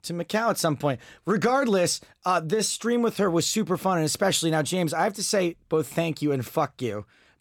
to Macau at some point. Regardless, uh, this stream with her was super fun. And especially now, James, I have to say both thank you and fuck you,